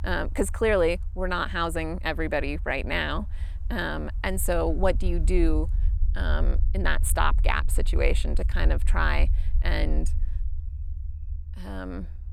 because um, clearly we're not housing everybody right now. Um, and so, what do you do um, in that stopgap situation to kind of try and um,